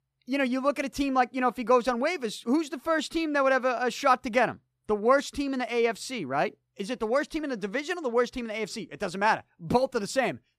you know you look at a team like you know if he goes on waivers who's the first team that would have a, a shot to get him the worst team in the afc right is it the worst team in the division or the worst team in the afc it doesn't matter both are the same